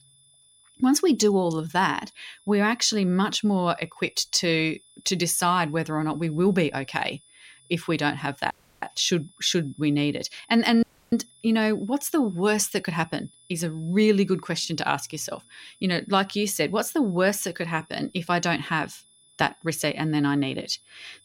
once we do all of that we're actually much more equipped to to decide whether or not we will be okay if we don't have that should should we need it and and you know what's the worst that could happen is a really good question to ask yourself you know like you said what's the worst that could happen if i don't have that receipt, and then I need it.